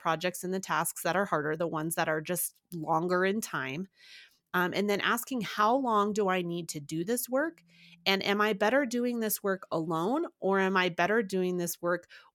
and the tasks that are harder the ones that are just longer in time um, and then asking how long do I need to do this work? And am I better doing this work alone or am I better doing this work